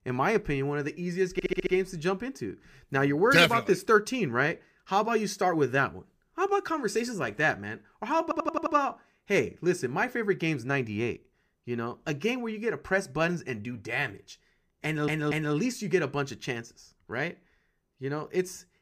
In my opinion, one of the easiest games to jump into. Now, you're worried Definitely. about this 13, right? How about you start with that one? How about conversations like that, man? Or how about, hey, listen, my favorite game's 98. You know, a game where you get to press buttons and do damage. And at least you get a bunch of chances, right? You know, it's